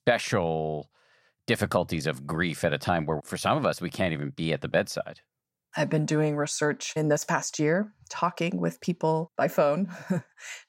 difficulties of grief at a time where, for some of us, we can't even be at the bedside. I've been doing research in this past year, talking with people by phone,